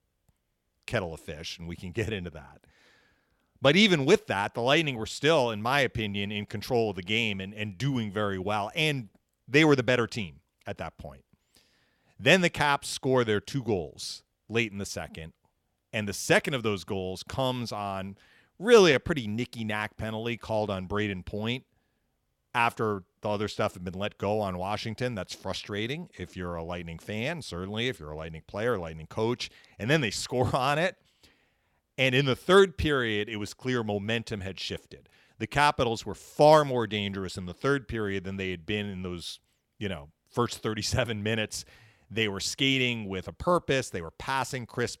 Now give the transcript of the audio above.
kettle of fish, and we can get into that. But even with that, the Lightning were still, in my opinion, in control of the game and, and doing very well, and they were the better team at that point. Then the Caps score their two goals late in the second. And the second of those goals comes on really a pretty nicky-nack penalty called on Braden Point after the other stuff had been let go on Washington. That's frustrating if you're a Lightning fan. Certainly if you're a Lightning player, a Lightning coach, and then they score on it. And in the third period, it was clear momentum had shifted. The Capitals were far more dangerous in the third period than they had been in those you know first thirty-seven minutes. They were skating with a purpose. They were passing